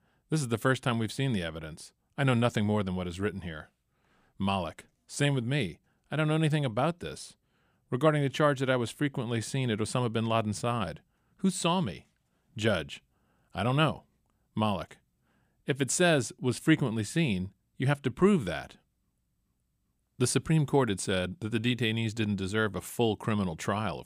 This is the first time we've seen the evidence. I know nothing more than what is written here. Malik same with me. I don't know anything about this. Regarding the charge that I was frequently seen at Osama bin Laden's side. Who saw me? Judge. I don't know. Moloch. If it says was frequently seen, you have to prove that. The Supreme Court had said that the detainees didn't deserve a full criminal trial,